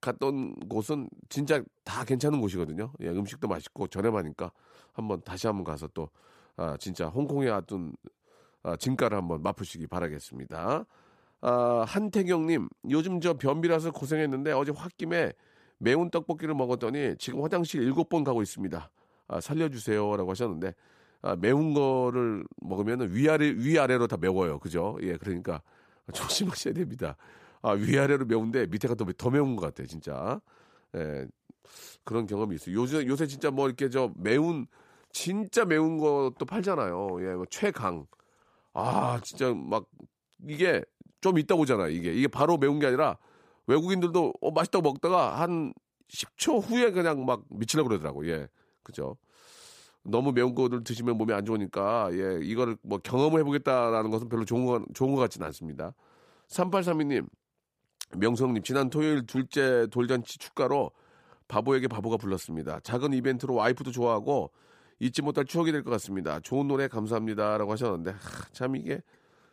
갔던 곳은 진짜 다 괜찮은 곳이거든요. 예 음식도 맛있고 저렴하니까 한번 다시 한번 가서 또 아, 진짜 홍콩에 왔던 아 진가를 한번 맛보시기 바라겠습니다. 아 한태경님 요즘 저 변비라서 고생했는데 어제 홧김에 매운 떡볶이를 먹었더니 지금 화장실 일곱 번 가고 있습니다. 아 살려주세요라고 하셨는데 아, 매운 거를 먹으면 위아래 위아래로 다 매워요 그죠 예 그러니까 조심하셔야 됩니다. 아, 위아래로 매운데 밑에가 더, 더 매운 것 같아요 진짜 예. 그런 경험이 있어요 요새 요새 진짜 뭐 이렇게 저 매운 진짜 매운 것도 팔잖아요 예뭐 최강 아 진짜 막 이게 좀 있다고 오잖아 이게 이게 바로 매운 게 아니라 외국인들도 어, 맛있다고 먹다가 한 10초 후에 그냥 막 미칠라 그러더라고예 그죠 너무 매운 거들 드시면 몸에 안 좋으니까 예 이거를 뭐 경험해보겠다라는 을 것은 별로 좋은 좋은 것 같지는 않습니다 3832님 명성님, 지난 토요일 둘째 돌잔치 축가로 바보에게 바보가 불렀습니다. 작은 이벤트로 와이프도 좋아하고 잊지 못할 추억이 될것 같습니다. 좋은 노래 감사합니다. 라고 하셨는데, 하참 이게